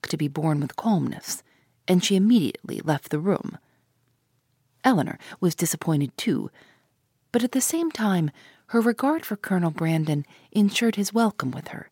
to be borne with calmness, and she immediately left the room. Eleanor was disappointed, too, but at the same time her regard for Colonel Brandon insured his welcome with her,